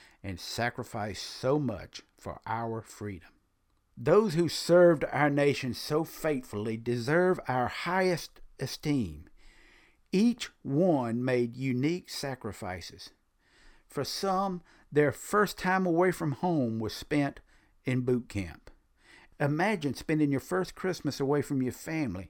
and sacrifice so much for our freedom. Those who served our nation so faithfully deserve our highest esteem. Each one made unique sacrifices. For some, their first time away from home was spent in boot camp. Imagine spending your first Christmas away from your family,